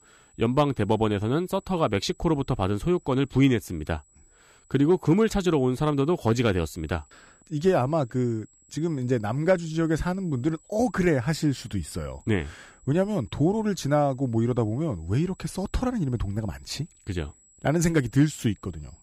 연방대법원에서는 서터가 멕시코로부터 받은 소유권을 부인했습니다. 그리고 금을 찾으러 온 사람들도 거지가 되었습니다. 이게 아마 그 지금, 이제, 남가주 지역에 사는 분들은, 어, 그래, 하실 수도 있어요. 네. 왜냐면, 도로를 지나고 뭐 이러다 보면, 왜 이렇게 서터라는 이름의 동네가 많지? 그죠. 라는 생각이 들수 있거든요.